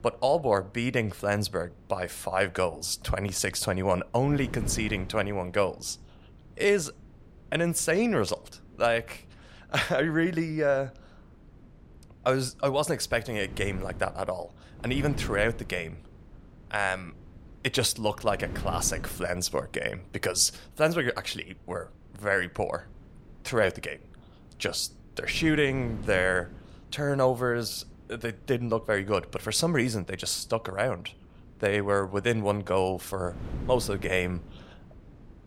But Albor beating Flensburg by five goals, 26 21, only conceding 21 goals, is an insane result. Like I really uh I was I wasn't expecting a game like that at all. And even throughout the game, um it just looked like a classic Flensburg game because Flensburg actually were very poor throughout the game. Just their shooting, their turnovers, they didn't look very good. But for some reason, they just stuck around. They were within one goal for most of the game.